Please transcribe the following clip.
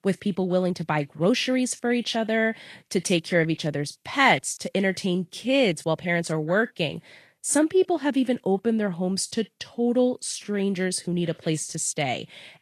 with people willing to buy groceries for each other, to take care of each other's pets, to entertain kids while parents are working. Some people have even opened their homes to total strangers who need a place to stay.